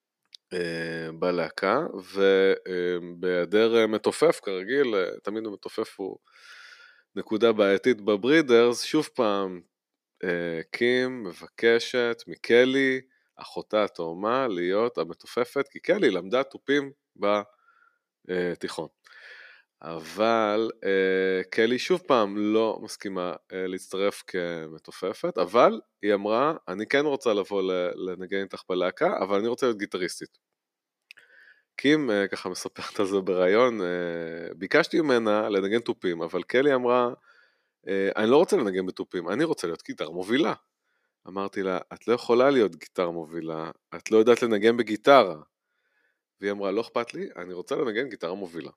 בלהקה, ובהיעדר מתופף, כרגיל, תמיד המתופף הוא נקודה בעייתית בברידרס, שוב פעם, קים מבקשת מקלי, אחותה התאומה, להיות המתופפת, כי קלי למדה תופים בתיכון. אבל אה, קלי שוב פעם לא מסכימה אה, להצטרף כמתופפת, אבל היא אמרה, אני כן רוצה לבוא לנגן איתך בלהקה, אבל אני רוצה להיות גיטריסטית. קים אה, ככה מספחת על זה ברעיון, אה, ביקשתי ממנה לנגן תופים, אבל קלי אמרה, אה, אני לא רוצה לנגן בתופים, אני רוצה להיות גיטר מובילה. אמרתי לה, את לא יכולה להיות גיטר מובילה, את לא יודעת לנגן בגיטרה. והיא אמרה, לא אכפת לי, אני רוצה לנגן גיטרה מובילה.